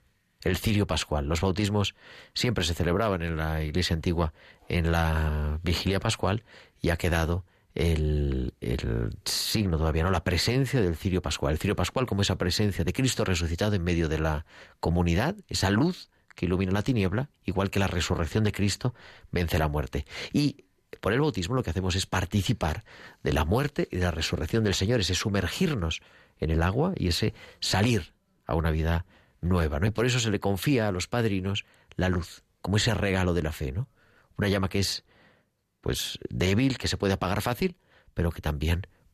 el cirio pascual. Los bautismos siempre se celebraban en la iglesia antigua en la vigilia pascual y ha quedado. El, el signo todavía, ¿no? la presencia del cirio pascual. El cirio pascual como esa presencia de Cristo resucitado en medio de la comunidad, esa luz que ilumina la tiniebla, igual que la resurrección de Cristo vence la muerte. Y por el bautismo lo que hacemos es participar de la muerte y de la resurrección del Señor, ese sumergirnos en el agua y ese salir a una vida nueva. ¿no? Y por eso se le confía a los padrinos la luz, como ese regalo de la fe, ¿no? una llama que es pues débil, que se puede apagar fácil, pero que también